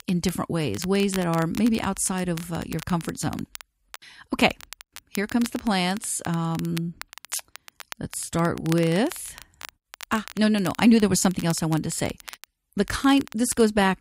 in different ways, ways that are maybe outside of uh, your comfort zone. Okay, here comes the plants. Um, let's start with ah no no no. I knew there was something else I wanted to say. The kind. This goes back